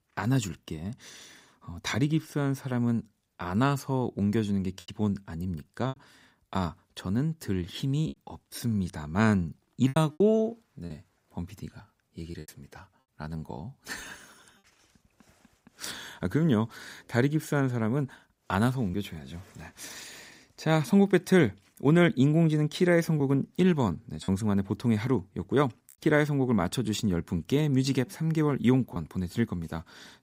안아 줄게. 어, 다리 깊한 사람은 안아서 옮겨 주는 게 기본 아닙니까? 아, 저는 들 힘이 없습니다만 이라고 네, 범피디가 얘기를 했습니다. 라는 거. 아, 그럼요. 다리 깁스는 사람은 안아서 옮겨줘야죠. 네. 자, 성곡 배틀. 오늘 인공지능 키라의 성곡은 1번. 네, 정승환의 보통의 하루였고요. 키라의 성곡을 맞춰주신 10분께 뮤직 앱 3개월 이용권 보내드릴 겁니다.